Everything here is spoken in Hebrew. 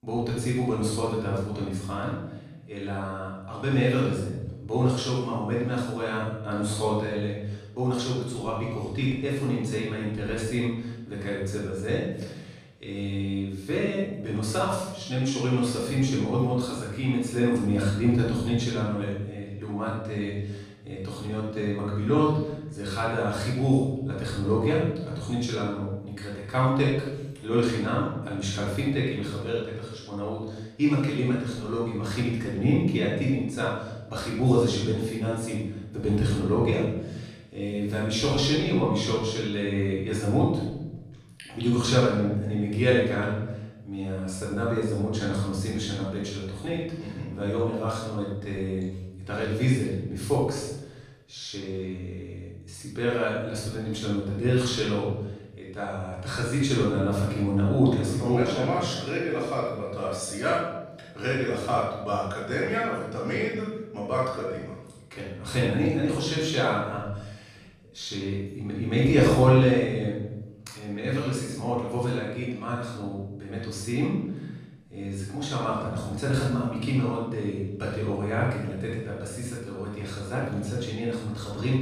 בואו תציבו בנוסחאות ותעברו את המבחן, אלא הרבה מעבר לזה, בואו נחשוב מה עומד מאחורי הנוסחאות האלה, בואו נחשוב בצורה ביקורתית איפה נמצאים האינטרסים וכיוצא בזה. Uh, ובנוסף, שני מישורים נוספים שמאוד מאוד חזקים אצלנו ומייחדים את התוכנית שלנו uh, לעומת uh, uh, תוכניות uh, מקבילות, זה אחד החיבור לטכנולוגיה. התוכנית שלנו נקראת אקאונטק, לא לחינם, על משקל פינטק, היא מחברת את החשבונאות עם הכלים הטכנולוגיים הכי מתקדמים, כי העתיד נמצא בחיבור הזה שבין פיננסים ובין טכנולוגיה. Uh, והמישור השני הוא המישור של uh, יזמות. בדיוק עכשיו אני, אני מגיע לכאן מהסדנה ביזמות שאנחנו עושים בשנה ב' של התוכנית, mm-hmm. והיום אירחנו את, את הראל ויזל מפוקס, שסיפר לסטודנטים שלנו את הדרך שלו, את התחזית שלו לענף הקמעונאות, לסיפור שלנו. אז אתה אומר של... ממש רגל אחת בתעשייה, רגל אחת באקדמיה, ותמיד מבט קדימה. כן, אכן. אני, אני חושב שאם הייתי יכול... מעבר לסיסמאות, לבוא ולהגיד מה אנחנו באמת עושים, זה כמו שאמרת, אנחנו מצד אחד מעמיקים מאוד בתיאוריה, כדי לתת את הבסיס התיאורטי החזק, ומצד שני אנחנו מתחברים